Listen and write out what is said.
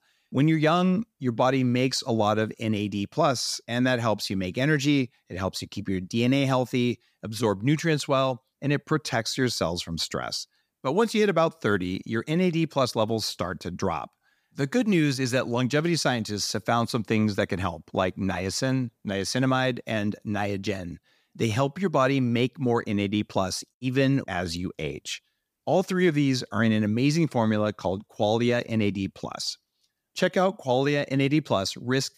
when you're young, your body makes a lot of nad plus and that helps you make energy, it helps you keep your dna healthy, absorb nutrients well, and it protects your cells from stress. but once you hit about 30, your nad plus levels start to drop. the good news is that longevity scientists have found some things that can help, like niacin, niacinamide, and niagen. They help your body make more NAD plus even as you age. All three of these are in an amazing formula called Qualia NAD plus. Check out Qualia NAD plus risk